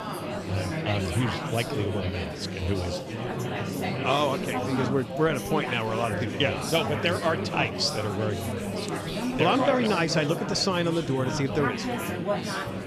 oh. on, on who's likely to wear a mask and who isn't. Oh, okay. Because we're, we're at a point now where a lot of people are yeah. not. No, but there are types that are wearing the mask. There well, I'm are, very the- nice. I look at the sign on the door to see if there is one.